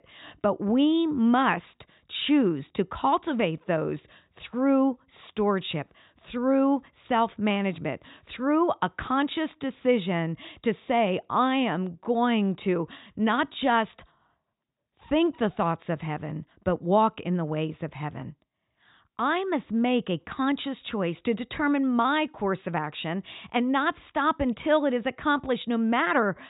But we must choose to cultivate those through stewardship, through self management, through a conscious decision to say, I am going to not just think the thoughts of heaven, but walk in the ways of heaven i must make a conscious choice to determine my course of action and not stop until it is accomplished no matter